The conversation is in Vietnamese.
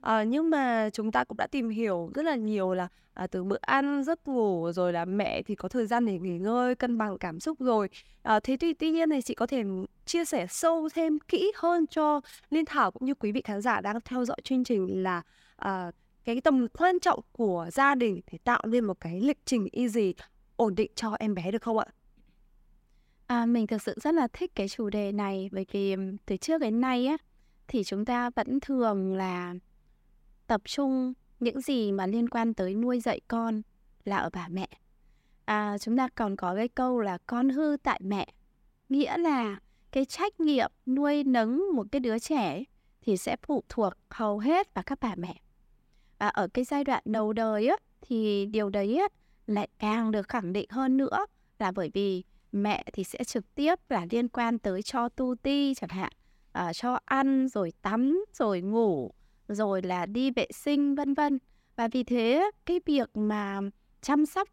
à, nhưng mà chúng ta cũng đã tìm hiểu rất là nhiều là à, từ bữa ăn giấc ngủ rồi là mẹ thì có thời gian để nghỉ ngơi cân bằng cảm xúc rồi à, thế thì tuy nhiên thì chị có thể chia sẻ sâu thêm kỹ hơn cho liên thảo cũng như quý vị khán giả đang theo dõi chương trình là à, cái tầm quan trọng của gia đình để tạo nên một cái lịch trình y ổn định cho em bé được không ạ? À, mình thực sự rất là thích cái chủ đề này bởi vì cái, từ trước đến nay á, thì chúng ta vẫn thường là tập trung những gì mà liên quan tới nuôi dạy con là ở bà mẹ à, chúng ta còn có cái câu là con hư tại mẹ nghĩa là cái trách nhiệm nuôi nấng một cái đứa trẻ thì sẽ phụ thuộc hầu hết vào các bà mẹ và ở cái giai đoạn đầu đời á, thì điều đấy á, lại càng được khẳng định hơn nữa là bởi vì mẹ thì sẽ trực tiếp là liên quan tới cho tu ti chẳng hạn à, cho ăn rồi tắm rồi ngủ rồi là đi vệ sinh vân vân và vì thế cái việc mà chăm sóc